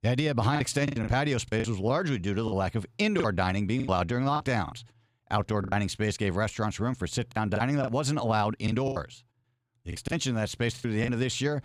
idea behind extension of patio space was largely due to the lack of indoor dining being allowed during lockdowns. Outdoor dining space gave restaurants room for sit down dining that wasn't allowed indoors. The extension of that space through to the end of this year